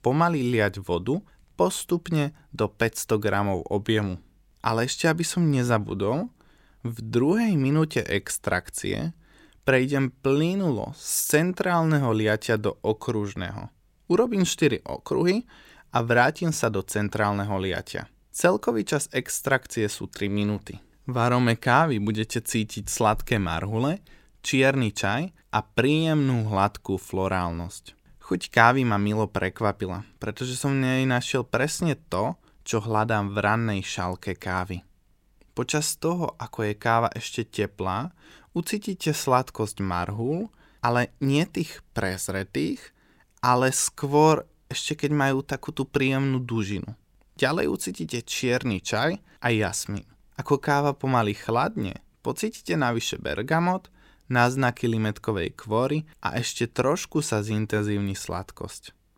pomaly liať vodu, postupne do 500 g objemu. Ale ešte aby som nezabudol, v druhej minúte extrakcie prejdem plynulo z centrálneho liatia do okružného. Urobím 4 okruhy a vrátim sa do centrálneho liatia. Celkový čas extrakcie sú 3 minúty. V arome kávy budete cítiť sladké marhule, čierny čaj a príjemnú hladkú florálnosť. Chuť kávy ma milo prekvapila, pretože som v nej našiel presne to, čo hľadám v rannej šálke kávy. Počas toho, ako je káva ešte teplá, ucítite sladkosť marhu, ale nie tých prezretých, ale skôr ešte keď majú takúto príjemnú dužinu. Ďalej ucítite čierny čaj a jasmin. Ako káva pomaly chladne, pocítite navyše bergamot, náznaky limetkovej kvóry a ešte trošku sa zintenzívni sladkosť.